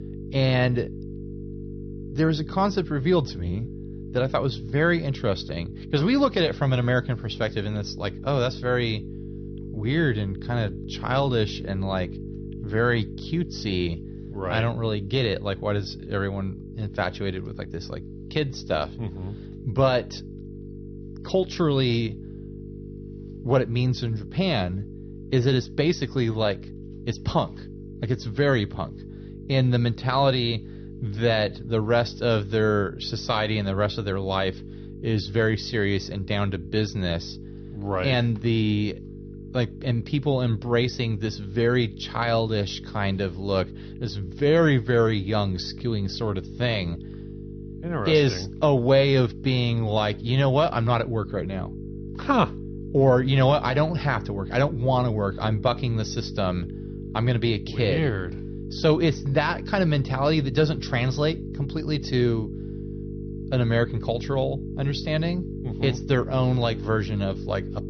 And there was a concept revealed to me that I thought was very interesting because we look at it from an American perspective, and it's like, oh, that's very weird and kind of childish and like very cutesy right i don't really get it like why what is everyone infatuated with like this like kid stuff mm-hmm. but culturally what it means in japan is that it's basically like it's punk like it's very punk and the mentality that the rest of their society and the rest of their life is very serious and down to business right and the like, and people embracing this very childish kind of look, this very, very young, skewing sort of thing is a way of being like, you know what? I'm not at work right now. Huh. Or, you know what? I don't have to work. I don't want to work. I'm bucking the system. I'm going to be a kid. Weird. So, it's that kind of mentality that doesn't translate completely to an american cultural understanding mm-hmm. it's their own like version of like a